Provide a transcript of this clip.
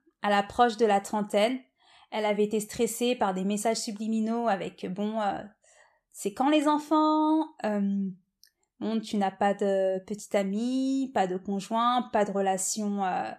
à l'approche de la trentaine, elle avait été stressée par des messages subliminaux avec bon, euh, c'est quand les enfants? Euh, bon, tu n'as pas de petite amie, pas de conjoint, pas de relation,